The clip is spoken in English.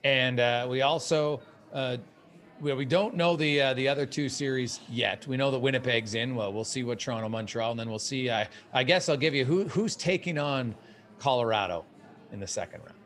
and uh, we also uh, we, we don't know the uh, the other two series yet. We know the Winnipeg's in. Well, we'll see what Toronto, Montreal, and then we'll see. I I guess I'll give you who who's taking on Colorado in the second